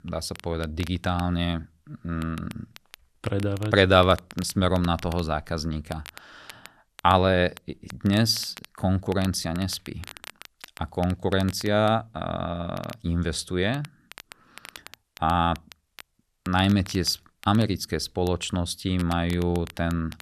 dá sa povedať, digitálne predávať, predávať smerom na toho zákazníka, ale dnes konkurencia nespí a konkurencia investuje a najmä tie americké spoločnosti majú ten